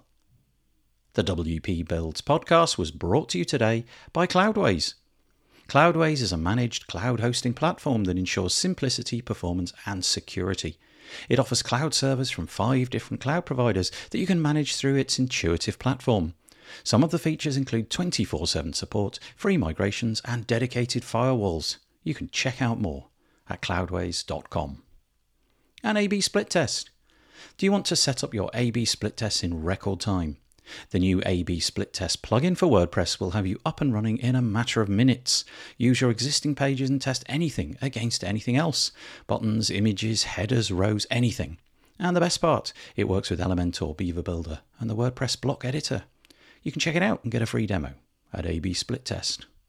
The WP Builds podcast was brought to you today by Cloudways. Cloudways is a managed cloud hosting platform that ensures simplicity, performance, and security. It offers cloud servers from five different cloud providers that you can manage through its intuitive platform. Some of the features include 24-7 support, free migrations, and dedicated firewalls. You can check out more at cloudways.com. An A-B split test. Do you want to set up your A-B split tests in record time? The new AB Split Test plugin for WordPress will have you up and running in a matter of minutes. Use your existing pages and test anything against anything else. Buttons, images, headers, rows, anything. And the best part, it works with Elementor Beaver Builder and the WordPress block editor. You can check it out and get a free demo at